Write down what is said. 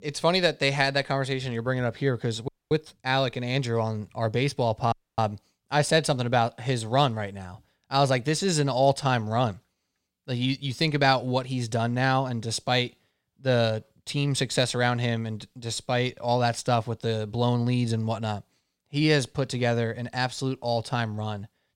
It's funny that they had that conversation you're bringing up here because with Alec and Andrew on our baseball pod, I said something about his run right now. I was like, this is an all time run. Like, you, you think about what he's done now, and despite the, team success around him and despite all that stuff with the blown leads and whatnot, he has put together an absolute all time run.